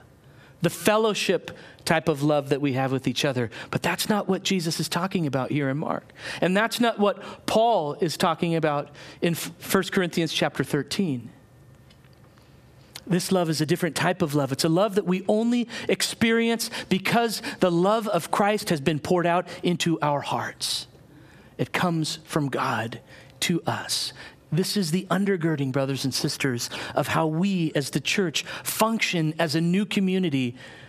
the fellowship type of love that we have with each other, but that's not what Jesus is talking about here in Mark. And that's not what Paul is talking about in First Corinthians chapter 13. This love is a different type of love. It's a love that we only experience because the love of Christ has been poured out into our hearts. It comes from God to us. This is the undergirding, brothers and sisters, of how we as the church function as a new community